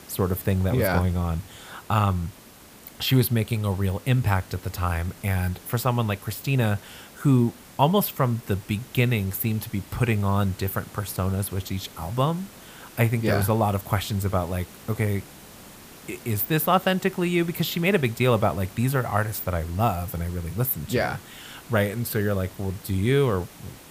sort of thing that yeah. was going on. Um, she was making a real impact at the time. And for someone like Christina, who almost from the beginning seemed to be putting on different personas with each album, I think yeah. there was a lot of questions about like, okay is this authentically you because she made a big deal about like these are artists that I love and I really listen to yeah. right and so you're like well do you or